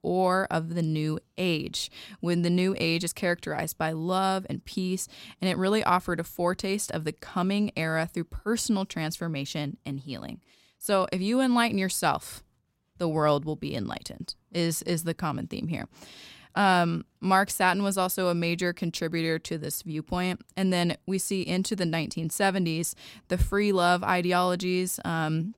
or of the new age. When the new age is characterized by love and peace, and it really offered a foretaste of the coming era through personal transformation and healing. So, if you enlighten yourself, the world will be enlightened, is, is the common theme here. Um, Mark Satin was also a major contributor to this viewpoint. And then we see into the 1970s, the free love ideologies um,